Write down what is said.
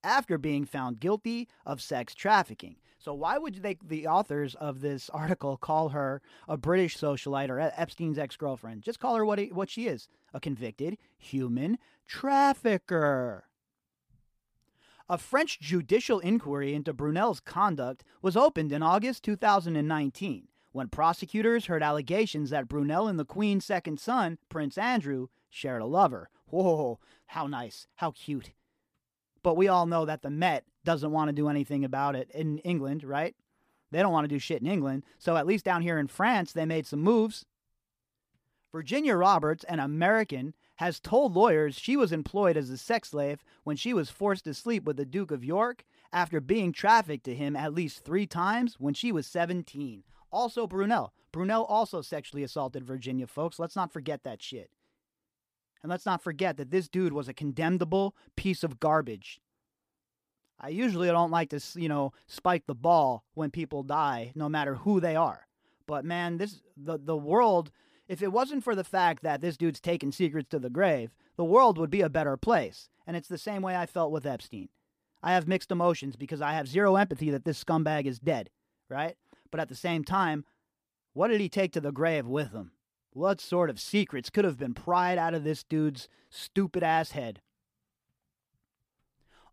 after being found guilty of sex trafficking. So, why would they, the authors of this article call her a British socialite or Epstein's ex girlfriend? Just call her what, he, what she is a convicted human trafficker. A French judicial inquiry into Brunel's conduct was opened in August 2019 when prosecutors heard allegations that Brunel and the Queen's second son, Prince Andrew, Shared a lover. Whoa, how nice, how cute. But we all know that the Met doesn't want to do anything about it in England, right? They don't want to do shit in England. So at least down here in France, they made some moves. Virginia Roberts, an American, has told lawyers she was employed as a sex slave when she was forced to sleep with the Duke of York after being trafficked to him at least three times when she was 17. Also, Brunel. Brunel also sexually assaulted Virginia, folks. Let's not forget that shit. And let's not forget that this dude was a condemnable piece of garbage. I usually don't like to, you know, spike the ball when people die, no matter who they are. But man, this, the, the world, if it wasn't for the fact that this dude's taken secrets to the grave, the world would be a better place. And it's the same way I felt with Epstein. I have mixed emotions because I have zero empathy that this scumbag is dead, right? But at the same time, what did he take to the grave with him? What sort of secrets could have been pried out of this dude's stupid ass head?